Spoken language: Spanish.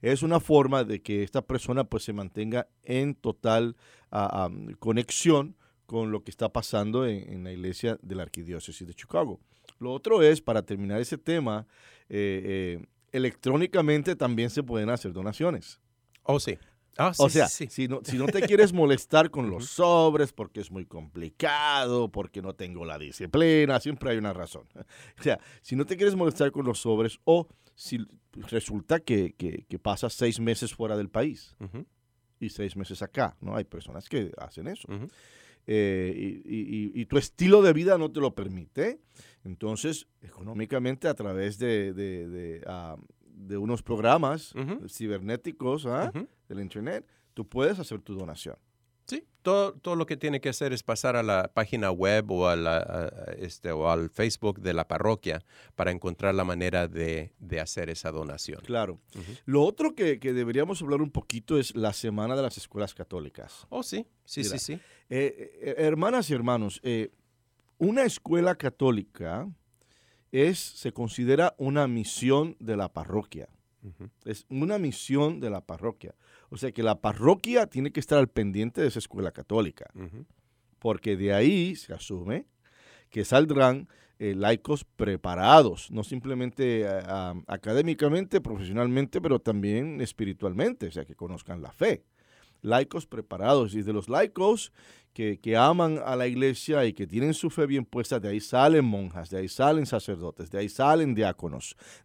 Es una forma de que esta persona pues, se mantenga en total uh, um, conexión con lo que está pasando en, en la iglesia de la Arquidiócesis de Chicago. Lo otro es, para terminar ese tema, eh, eh, electrónicamente también se pueden hacer donaciones. Oh, sí. Oh, sí, o sea, sí, sí. Si, no, si no te quieres molestar con los sobres porque es muy complicado, porque no tengo la disciplina, siempre hay una razón. O sea, si no te quieres molestar con los sobres o si resulta que, que, que pasas seis meses fuera del país uh-huh. y seis meses acá, ¿no? Hay personas que hacen eso. Uh-huh. Eh, y, y, y, y tu estilo de vida no te lo permite, entonces económicamente a través de... de, de um, de unos programas uh-huh. cibernéticos ¿eh? uh-huh. del Internet, tú puedes hacer tu donación. Sí, todo, todo lo que tiene que hacer es pasar a la página web o, a la, a este, o al Facebook de la parroquia para encontrar la manera de, de hacer esa donación. Claro. Uh-huh. Lo otro que, que deberíamos hablar un poquito es la Semana de las Escuelas Católicas. Oh, sí. Sí, Mira. sí, sí. Eh, hermanas y hermanos, eh, una escuela católica es se considera una misión de la parroquia. Uh-huh. Es una misión de la parroquia. O sea que la parroquia tiene que estar al pendiente de esa escuela católica. Uh-huh. Porque de ahí se asume que saldrán eh, laicos preparados, no simplemente uh, uh, académicamente, profesionalmente, pero también espiritualmente, o sea que conozcan la fe. Laicos preparados y de los laicos que, que aman a la iglesia y que tienen su fe bien puesta, de ahí salen monjas, de ahí salen sacerdotes, de ahí salen diáconos,